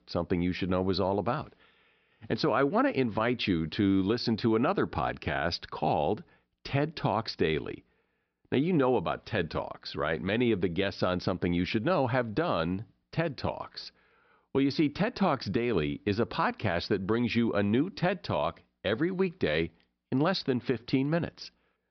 Something You Should Know is all about. And so I want to invite you to listen to another podcast called TED Talks Daily. Now, you know about TED Talks, right? Many of the guests on Something You Should Know have done TED Talks. Well, you see, TED Talks Daily is a podcast that brings you a new TED Talk every weekday in less than 15 minutes.